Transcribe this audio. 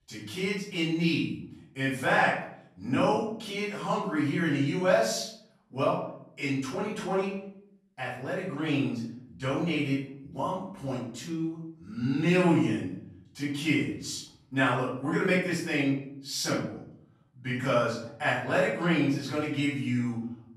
to kids in need. In fact, no kid hungry here in the U.S. Well, in 2020, Athletic Greens donated 1.2 million to kids now look we're going to make this thing simple because athletic greens is going to give you